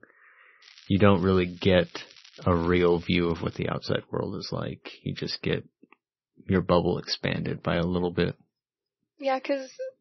you don't really get a real view of what the outside world is like you just get your bubble expanded by a little bit yeah because